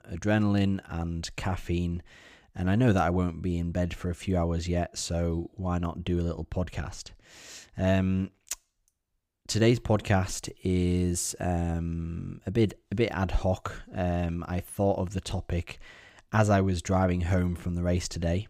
adrenaline and caffeine. And I know that I won't be in bed for a few hours yet, so why not do a little podcast? Um, today's podcast is um, a bit a bit ad hoc. Um, I thought of the topic as I was driving home from the race today,